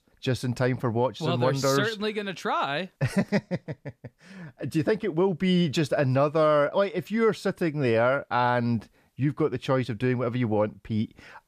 Just in time for Watch well, and they're Wonders. i certainly gonna try. Do you think it will be just another? Like, if you're sitting there and you've got the choice of doing whatever you want, Pete,